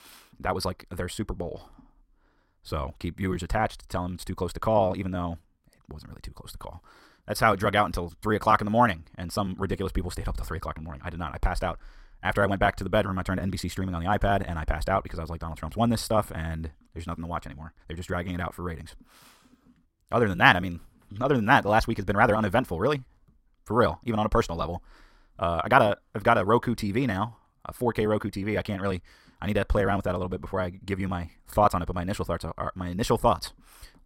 that was like their Super Bowl. So keep viewers attached. Tell them it's too close to call, even though it wasn't really too close to call. That's how it drug out until 3 o'clock in the morning. And some ridiculous people stayed up till 3 o'clock in the morning. I did not. I passed out. After I went back to the bedroom, I turned to NBC streaming on the iPad, and I passed out because I was like, "Donald Trump's won this stuff, and there's nothing to watch anymore. They're just dragging it out for ratings." Other than that, I mean, other than that, the last week has been rather uneventful, really, for real. Even on a personal level, uh, I got a, I've got a Roku TV now, a 4K Roku TV. I can't really, I need to play around with that a little bit before I give you my. Thoughts on it, but my initial thoughts are, are, my initial thoughts